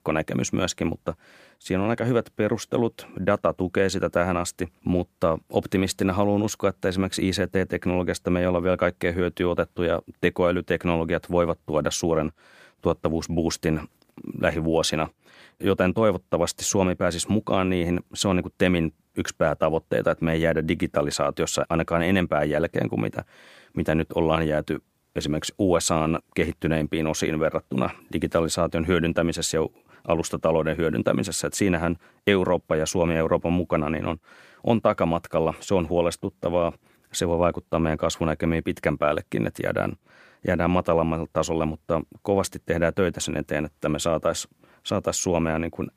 näkemys myöskin, mutta siinä on aika hyvät perustelut. Data tukee sitä tähän asti, mutta optimistina haluan uskoa, että esimerkiksi ICT-teknologiasta me ei olla vielä kaikkea hyötyä otettu ja tekoälyteknologiat voivat tuoda suuren tuottavuusboostin lähivuosina. Joten toivottavasti Suomi pääsisi mukaan niihin. Se on niin kuin Temin yksi päätavoitteita, että me ei jäädä digitalisaatiossa ainakaan enempää jälkeen kuin mitä, mitä nyt ollaan jääty esimerkiksi USA on kehittyneimpiin osiin verrattuna digitalisaation hyödyntämisessä ja alustatalouden hyödyntämisessä. Että siinähän Eurooppa ja Suomi ja Euroopan mukana niin on, on, takamatkalla. Se on huolestuttavaa. Se voi vaikuttaa meidän kasvunäkemiin pitkän päällekin, että jäädään, jäädään matalammalle tasolle, mutta kovasti tehdään töitä sen eteen, että me saataisiin saatais Suomea niin kuin